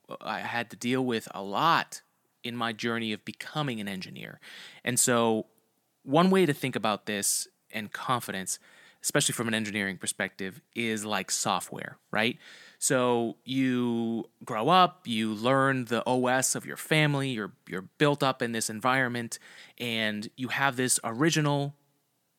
I had to deal with a lot. In my journey of becoming an engineer. And so, one way to think about this and confidence, especially from an engineering perspective, is like software, right? So, you grow up, you learn the OS of your family, you're, you're built up in this environment, and you have this original